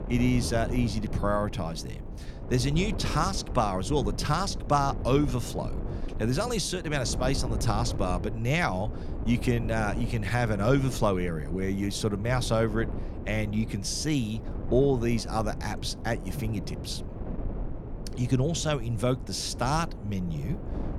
it is uh, easy to prioritize there there's a new taskbar as well the taskbar overflow now there's only a certain amount of space on the taskbar but now you can uh, you can have an overflow area where you sort of mouse over it and you can see all these other apps at your fingertips. You can also invoke the start menu,